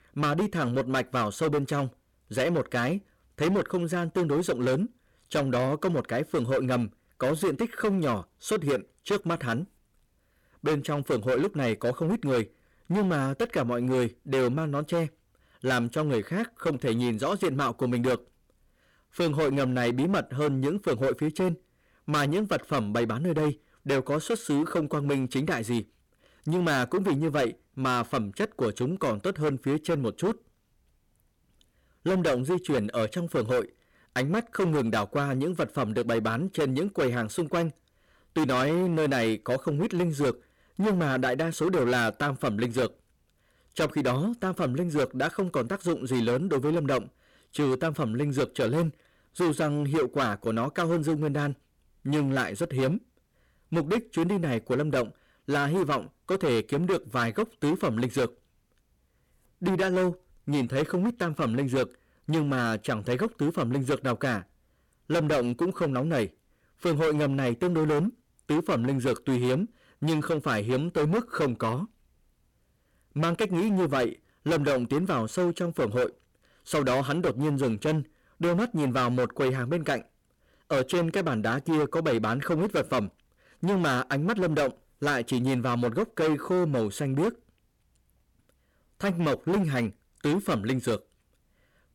mà đi thẳng một mạch vào sâu bên trong. Rẽ một cái, thấy một không gian tương đối rộng lớn, trong đó có một cái phường hội ngầm có diện tích không nhỏ xuất hiện trước mắt hắn. Bên trong phường hội lúc này có không ít người, nhưng mà tất cả mọi người đều mang nón che, làm cho người khác không thể nhìn rõ diện mạo của mình được phường hội ngầm này bí mật hơn những phường hội phía trên, mà những vật phẩm bày bán nơi đây đều có xuất xứ không quang minh chính đại gì. Nhưng mà cũng vì như vậy mà phẩm chất của chúng còn tốt hơn phía trên một chút. Lâm Động di chuyển ở trong phường hội, ánh mắt không ngừng đảo qua những vật phẩm được bày bán trên những quầy hàng xung quanh. Tuy nói nơi này có không ít linh dược, nhưng mà đại đa số đều là tam phẩm linh dược. Trong khi đó, tam phẩm linh dược đã không còn tác dụng gì lớn đối với Lâm Động trừ tam phẩm linh dược trở lên, dù rằng hiệu quả của nó cao hơn dương nguyên đan, nhưng lại rất hiếm. Mục đích chuyến đi này của Lâm Động là hy vọng có thể kiếm được vài gốc tứ phẩm linh dược. Đi đã lâu, nhìn thấy không ít tam phẩm linh dược, nhưng mà chẳng thấy gốc tứ phẩm linh dược nào cả. Lâm Động cũng không nóng nảy. Phường hội ngầm này tương đối lớn, tứ phẩm linh dược tuy hiếm, nhưng không phải hiếm tới mức không có. Mang cách nghĩ như vậy, Lâm Động tiến vào sâu trong phường hội, sau đó hắn đột nhiên dừng chân đưa mắt nhìn vào một quầy hàng bên cạnh ở trên cái bàn đá kia có bày bán không ít vật phẩm nhưng mà ánh mắt lâm động lại chỉ nhìn vào một gốc cây khô màu xanh biếc thanh mộc linh hành tứ phẩm linh dược